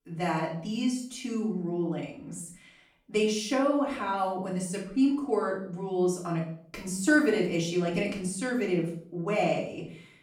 that these two rulings they show how when the Supreme Court rules on a conservative issue like in a conservative way